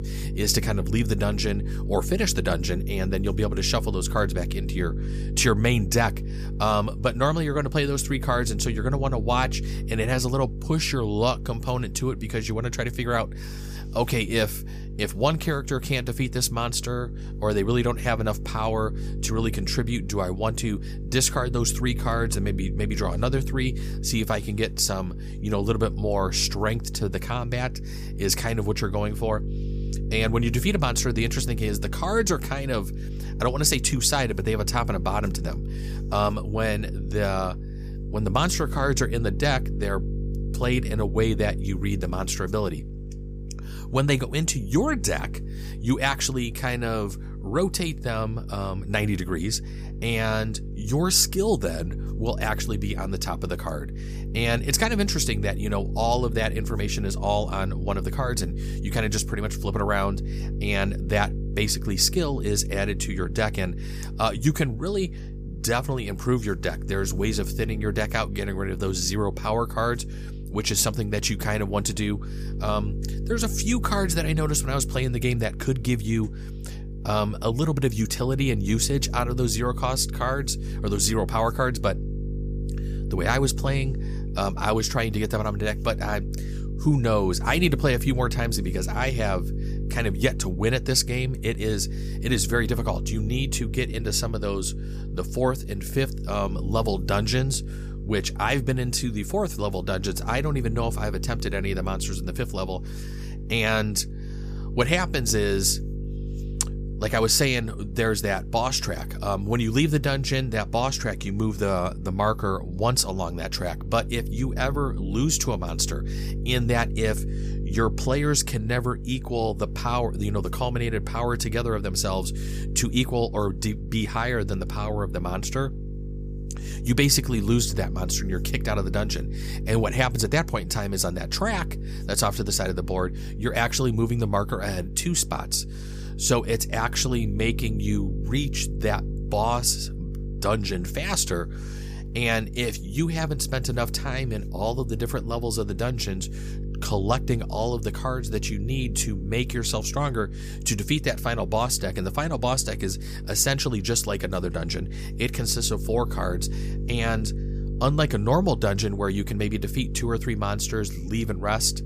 is to kind of leave the dungeon or finish the dungeon and then you'll be able to shuffle those cards back into your to your main deck um, but normally you're going to play those three cards and so you're going to want to watch and it has a little push your luck component to it because you want to try to figure out okay if if one character can't defeat this monster or they really don't have enough power to really contribute do i want to discard those three cards and maybe maybe draw another three see if i can get some you know a little bit more strength to the combat is kind of what you're going for and when you defeat a monster the interesting thing is the cards are kind of i don't want to say two-sided but they have a top and a bottom to them um, when the when the monster cards are in the deck they're played in a way that you read the monster ability when they go into your deck, you actually kind of rotate them um, 90 degrees, and your skill then will actually be on the top of the card. And it's kind of interesting that, you know, all of that information is all on one of the cards, and you kind of just pretty much flip it around, and that basically skill is added to your deck. And uh, you can really definitely improve your deck. There's ways of thinning your deck out, getting rid of those zero power cards. Which is something that you kind of want to do. Um, there's a few cards that I noticed when I was playing the game that could give you um, a little bit of utility and usage out of those zero cost cards or those zero power cards. But the way I was playing, um, I was trying to get them out of my deck. But I, who knows? I need to play a few more times because I have kind of yet to win at this game. It is it is very difficult. You need to get into some of those the fourth and fifth um, level dungeons which I've been into the fourth level dungeons. I don't even know if I've attempted any of the monsters in the fifth level and what happens is, like I was saying, there's that boss track. Um, when you leave the dungeon, that boss track, you move the the marker once along that track. But if you ever lose to a monster in that if your players can never equal the power, you know the culminated power together of themselves to equal or de- be higher than the power of the monster, you basically lose to that monster and you're kicked out of the dungeon. And what happens at that point in time is on that track that's off to the side of the board, you're actually moving the marker ahead two spots. So it's actually making you reach that boss dungeon faster. And if you haven't spent enough time in all of the different levels of the dungeons, Collecting all of the cards that you need to make yourself stronger to defeat that final boss deck. And the final boss deck is essentially just like another dungeon. It consists of four cards. And unlike a normal dungeon where you can maybe defeat two or three monsters, leave and rest,